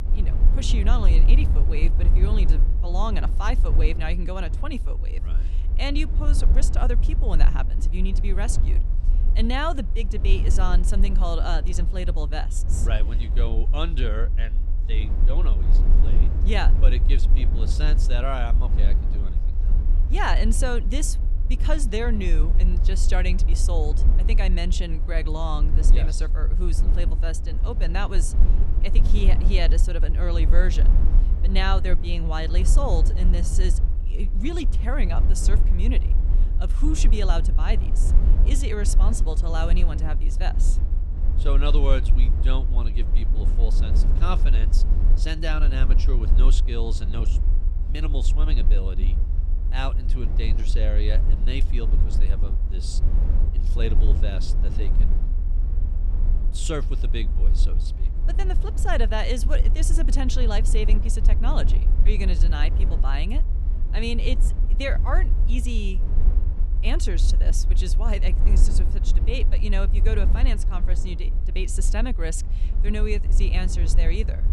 you know, push you not only in an 80 foot wave, but if you only belong in a 5 foot wave, now you can go on a 20 foot wave. Right. And you pose risk to other people when that happens if you need to be rescued and now the big debate is on something called uh, these inflatable vests right when you go under and they don't always inflate yeah but it gives people a sense that all right i'm okay i could do anything now yeah and so this because they're new and just starting to be sold i think i mentioned greg long this famous yes. surfer who's inflatable vest didn't open that was i think he he had a sort of an early version but now they're being widely sold and this is really tearing up the surf community of who should be allowed to buy these? Is it irresponsible to allow anyone to have these vests? So, in other words, we don't want to give people a false sense of confidence. Send down an amateur with no skills and no minimal swimming ability out into a dangerous area, and they feel because they have a, this inflatable vest that they can surf with the big boys, so to speak. But then the flip side of that is, what? This is a potentially life-saving piece of technology. Are you going to deny people buying it? I mean, it's there aren't easy answers to this, which is why I think it's such a such debate but you know if you go to a finance conference and you de- debate systemic risk, there are no easy answers there either.